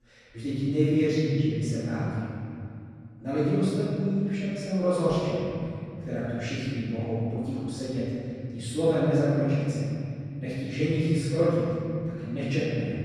vždyť nevěří, že by se vrátil. Na lidi ostatní však jsem rozhorčen, která k tu všichni mohou potichu sedět, ní slovem nezakročíce. se. Nechtí ženichy skrotit, tak nečetné,